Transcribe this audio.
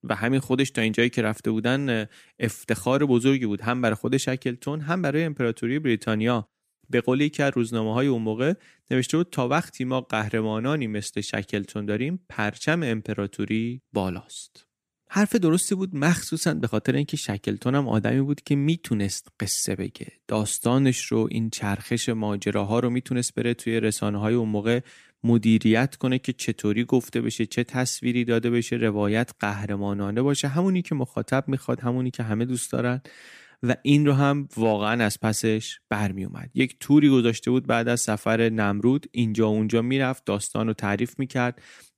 و همین خودش تا اینجایی که رفته بودن افتخار بزرگی بود هم برای خود شکلتون هم برای امپراتوری بریتانیا به قولی که روزنامه های اون موقع نوشته بود تا وقتی ما قهرمانانی مثل شکلتون داریم پرچم امپراتوری بالاست حرف درستی بود مخصوصا به خاطر اینکه شکلتون هم آدمی بود که میتونست قصه بگه داستانش رو این چرخش ماجراها رو میتونست بره توی رسانه های اون موقع مدیریت کنه که چطوری گفته بشه چه تصویری داده بشه روایت قهرمانانه باشه همونی که مخاطب میخواد همونی که همه دوست دارن و این رو هم واقعا از پسش برمیومد. یک توری گذاشته بود بعد از سفر نمرود اینجا اونجا میرفت داستان رو تعریف میکرد